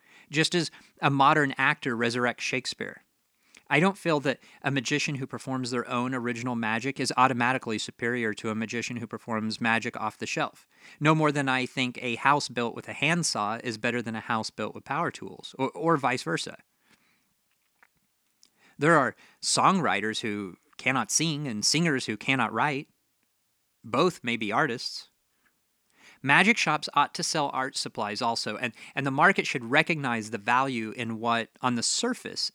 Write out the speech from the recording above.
just as a modern actor resurrects Shakespeare. I don't feel that a magician who performs their own original magic is automatically superior to a magician who performs magic off the shelf, no more than I think a house built with a handsaw is better than a house built with power tools, or, or vice versa. There are songwriters who cannot sing and singers who cannot write, both may be artists. Magic shops ought to sell art supplies also, and, and the market should recognize the value in what, on the surface,